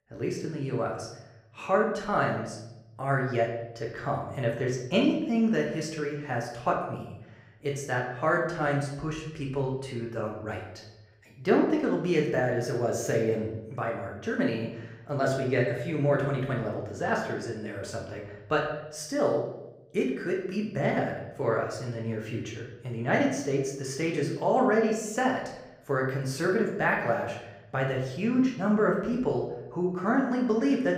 at least in the US, hard times are yet to come. And if there's anything that history has taught me, it's that hard times push people to the right i don't think it'll be as bad as it was, say, in weimar germany, unless we get a few more 2020-level disasters in there or something. but still, it could be bad for us in the near future. in the united states, the stage is already set for a conservative backlash by the huge number of people who currently believe